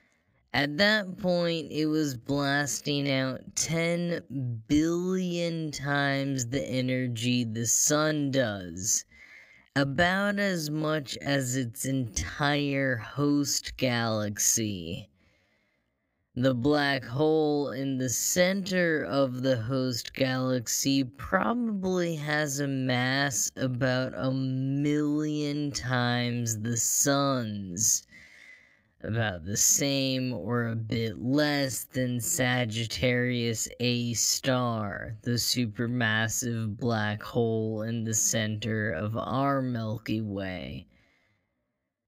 At that point, it was blasting out 10 billion times the energy the Sun does, about as much as its entire host galaxy. The black hole in the center of the host galaxy probably has a mass about a million times the Sun's, about the same or a bit less than Sagittarius A star, the supermassive black hole in the center of our Milky Way.